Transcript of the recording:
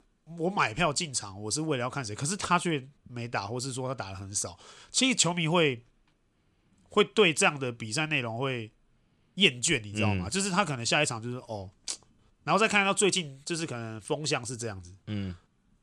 我买票进场，我是为了要看谁，可是他却没打，或是说他打的很少，其实球迷会会对这样的比赛内容会厌倦，你知道吗、嗯？就是他可能下一场就是哦。然后再看到最近，就是可能风向是这样子